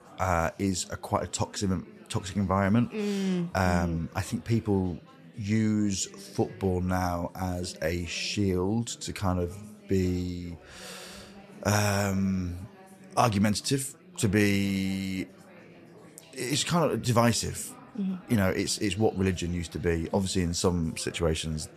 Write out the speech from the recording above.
Uh, is a quite a toxic toxic environment. Mm-hmm. Um, I think people use football now as a shield to kind of be um, argumentative, to be. It's kind of divisive, mm-hmm. you know. It's it's what religion used to be. Obviously, in some situations,